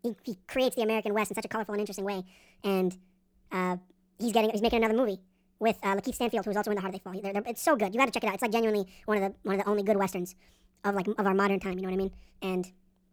you, you, he, he creates the American West in such a colorful and interesting way, and uh, he's getting—he's making another movie with uh Lakeith Stanfield who is also in the Heart of They Fall. He, they're, they're, it's so good. You gotta check it out. It's like genuinely one of the one of the only good westerns of like of our modern time. You know what I mean? And